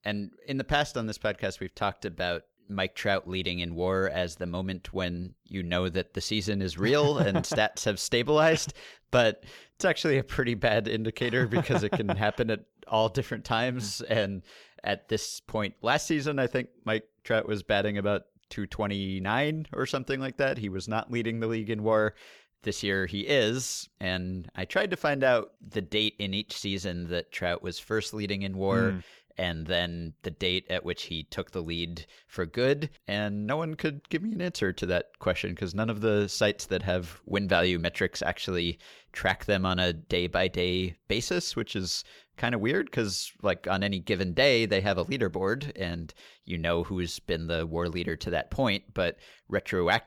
And in the past on this podcast, we've talked about. Mike Trout leading in war as the moment when you know that the season is real and stats have stabilized. But it's actually a pretty bad indicator because it can happen at all different times. And at this point last season, I think Mike Trout was batting about 229 or something like that. He was not leading the league in war. This year he is. And I tried to find out the date in each season that Trout was first leading in war. And then the date at which he took the lead for good. And no one could give me an answer to that question because none of the sites that have win value metrics actually track them on a day-by day basis which is kind of weird because like on any given day they have a leaderboard and you know who's been the war leader to that point but